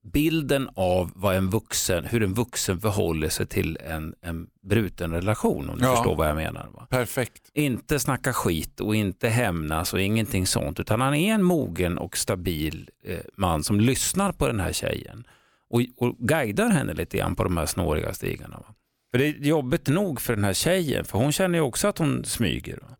bilden av vad en vuxen, hur en vuxen förhåller sig till en, en bruten relation. Om du ja, förstår vad jag menar. perfekt. Inte snacka skit och inte hämnas och ingenting sånt. Utan han är en mogen och stabil man som lyssnar på den här tjejen. Och, och guidar henne lite grann på de här snåriga stigarna. För det är jobbigt nog för den här tjejen för hon känner ju också att hon smyger.